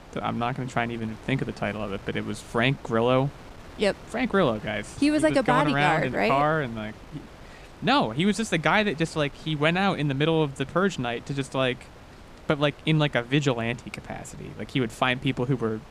that i'm not going to try and even think of the title of it but it was frank grillo yep frank grillo guys he was he like was a bodyguard in right a car and like he, no he was just the guy that just like he went out in the middle of the purge night to just like but like in like a vigilante capacity, like he would find people who were